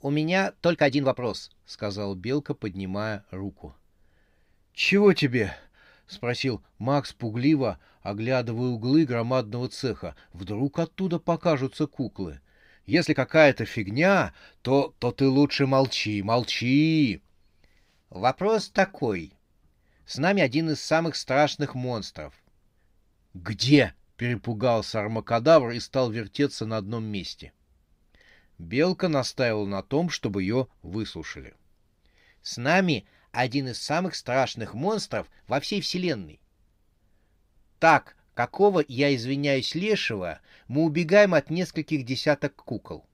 «У меня только один вопрос», — сказал Белка, поднимая руку. «Чего тебе?» — спросил Макс пугливо, оглядывая углы громадного цеха. «Вдруг оттуда покажутся куклы? Если какая-то фигня, то, то ты лучше молчи, молчи!» «Вопрос такой. С нами один из самых страшных монстров». «Где?» — перепугался Армакадавр и стал вертеться на одном месте. Белка настаивал на том, чтобы ее выслушали. С нами один из самых страшных монстров во всей Вселенной. Так, какого я извиняюсь лешего, мы убегаем от нескольких десяток кукол.